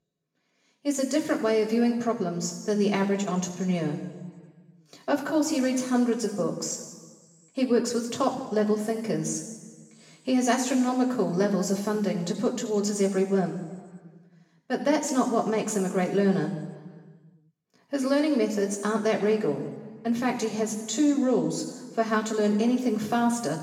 He has a different way of viewing problems than the average entrepreneur. Of course, he reads hundreds of books. He works with top level thinkers. He has astronomical levels of funding to put towards his every whim. But that's not what makes him a great learner. His learning methods aren't that regal. In fact, he has two rules for how to learn anything faster